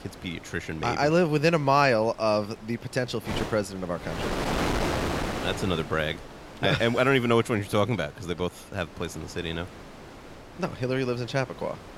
pediatrician. Maybe. I, I live within a mile of the potential future president of our country. That's another brag, yeah. I, and I don't even know which one you're talking about because they both have a place in the city you know. No, Hillary lives in Chappaqua.